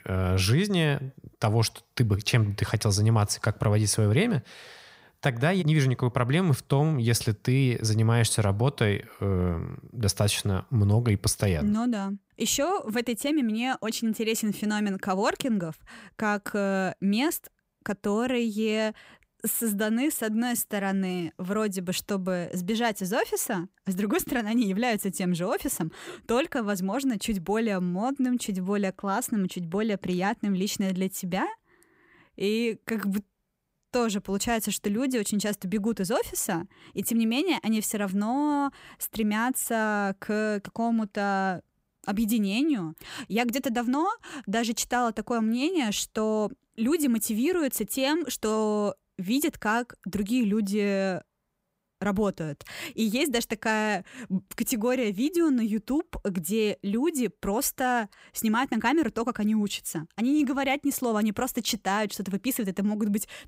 жизни, того, что ты бы, чем бы ты хотел заниматься, как проводить свое время, Тогда я не вижу никакой проблемы в том, если ты занимаешься работой э, достаточно много и постоянно. Ну да. Еще в этой теме мне очень интересен феномен коворкингов как э, мест, которые созданы с одной стороны вроде бы, чтобы сбежать из офиса, а с другой стороны они являются тем же офисом, только, возможно, чуть более модным, чуть более классным, чуть более приятным лично для тебя и как бы тоже получается, что люди очень часто бегут из офиса, и тем не менее они все равно стремятся к какому-то объединению. Я где-то давно даже читала такое мнение, что люди мотивируются тем, что видят, как другие люди работают. И есть даже такая категория видео на YouTube, где люди просто снимают на камеру то, как они учатся. Они не говорят ни слова, они просто читают, что-то выписывают. Это могут быть